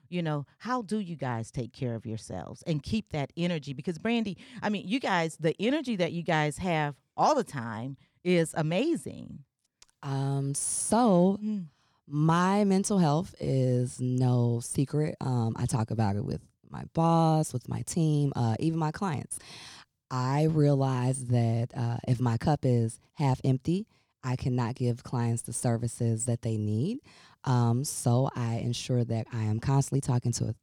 you know how do you guys take care of yourselves and keep that energy because brandy i mean you guys the energy that you guys have all the time is amazing um so mm-hmm. my mental health is no secret um i talk about it with my boss, with my team, uh, even my clients. I realize that uh, if my cup is half empty, I cannot give clients the services that they need. Um, so I ensure that I am constantly talking to a